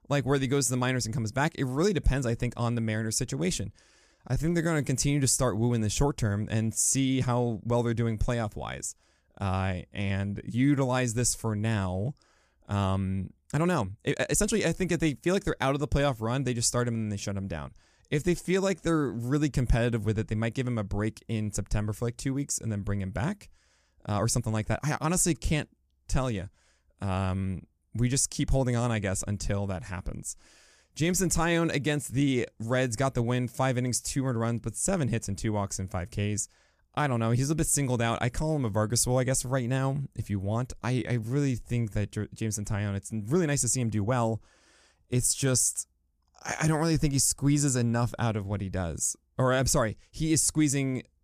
like where he goes to the minors and comes back. It really depends, I think, on the Mariner situation. I think they're going to continue to start Woo in the short term and see how well they're doing playoff-wise uh, and utilize this for now. Um, I don't know. It, essentially, I think if they feel like they're out of the playoff run, they just start him and they shut him down. If they feel like they're really competitive with it, they might give him a break in September for like two weeks and then bring him back uh, or something like that. I honestly can't tell you. Um, we just keep holding on, I guess, until that happens. Jameson Tyone against the Reds got the win, five innings, two runs, but seven hits and two walks and five Ks. I don't know. He's a bit singled out. I call him a Vargasol, I guess, right now. If you want, I, I really think that Jameson Tyone. It's really nice to see him do well. It's just, I don't really think he squeezes enough out of what he does. Or I'm sorry, he is squeezing